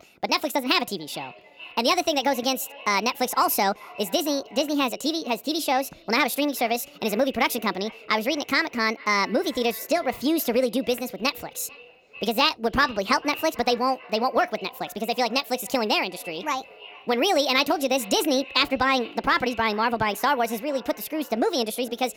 But Netflix doesn't have a TV show. And the other thing that goes against uh, Netflix also is Disney. Disney has a TV has TV shows. Will now have a streaming service and is a movie production company. I was reading at Comic Con. Uh, movie theaters still refuse to really do business with Netflix. Because that would probably help Netflix, but they won't they won't work with Netflix because they feel like Netflix is killing their industry. Right. When really, and I told you this, Disney, after buying the properties, buying Marvel, buying Star Wars, has really put the screws to movie industries because